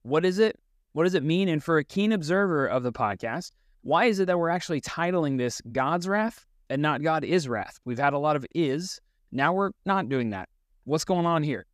What is it? What does it mean? And for a keen observer of the podcast, why is it that we're actually titling this God's Wrath and not God is Wrath? We've had a lot of is. Now we're not doing that. What's going on here?